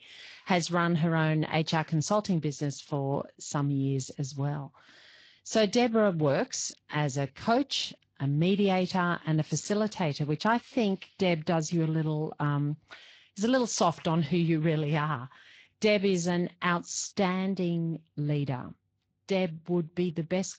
has run her own hr consulting business for some years as well so deborah works as a coach a mediator and a facilitator which i think deb does you a little um, is a little soft on who you really are deb is an outstanding leader Deb would be the best